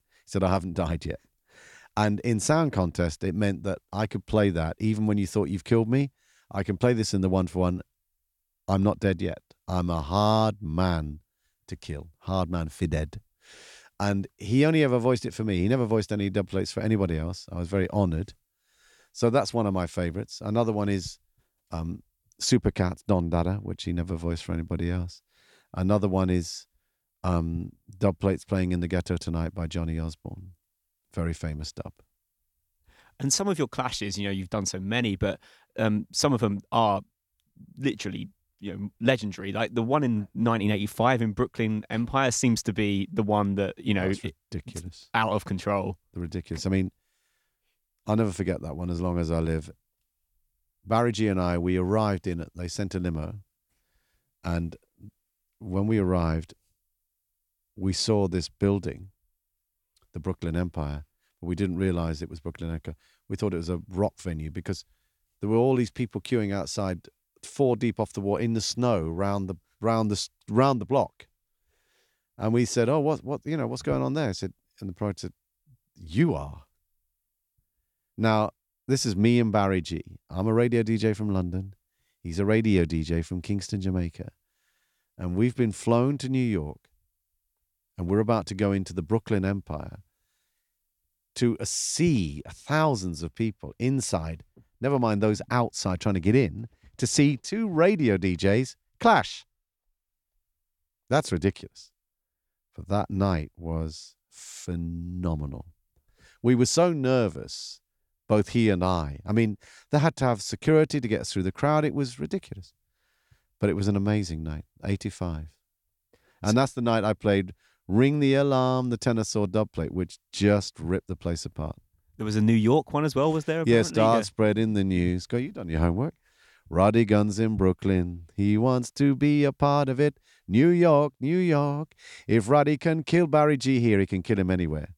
He said, I haven't died yet. And in sound contest, it meant that I could play that even when you thought you've killed me. I can play this in the one for one. I'm not dead yet. I'm a hard man to kill. Hard man for Dead. And he only ever voiced it for me. He never voiced any dub plates for anybody else. I was very honored. So that's one of my favorites. Another one is um Supercats Don Dada, which he never voiced for anybody else. Another one is um dub Plates Playing in the Ghetto Tonight by Johnny Osborne. Very famous dub. And some of your clashes, you know, you've done so many, but um, some of them are literally, you know, legendary. Like the one in 1985 in Brooklyn Empire seems to be the one that, you know, that's ridiculous. It's out of control, the ridiculous. I mean, I'll never forget that one as long as I live. Barry G and I, we arrived in it. They sent a limo, and when we arrived, we saw this building, the Brooklyn Empire. But we didn't realize it was Brooklyn Echo. We thought it was a rock venue because there were all these people queuing outside, four deep off the wall in the snow, round the round the round the block, and we said, "Oh, what what you know? What's going on there?" I said, and the project said, "You are." Now, this is me and Barry G. I'm a radio DJ from London. He's a radio DJ from Kingston, Jamaica. And we've been flown to New York. And we're about to go into the Brooklyn Empire to see thousands of people inside, never mind those outside trying to get in, to see two radio DJs clash. That's ridiculous. But that night was phenomenal. We were so nervous. Both he and I. I mean, they had to have security to get us through the crowd. It was ridiculous, but it was an amazing night, eighty-five, that's and that's the night I played "Ring the Alarm," the tenor saw dub plate, which just ripped the place apart. There was a New York one as well. Was there? Yes, dark yeah, start spread in the news. Go, you've done your homework. Roddy guns in Brooklyn. He wants to be a part of it. New York, New York. If Roddy can kill Barry G here, he can kill him anywhere.